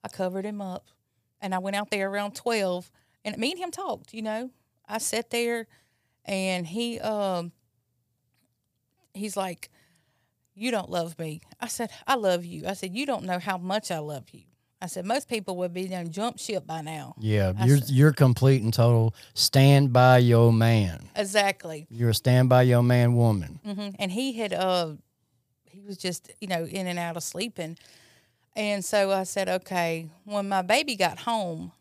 I covered him up, and I went out there around twelve. And me and him talked. You know, I sat there, and he uh He's like, "You don't love me." I said, "I love you." I said, "You don't know how much I love you." I said, "Most people would be them jump ship by now." Yeah, I you're said, you're complete and total. Stand by your man. Exactly. You're a stand by your man, woman. Mm-hmm. And he had uh, he was just you know in and out of sleeping and so i said okay when my baby got home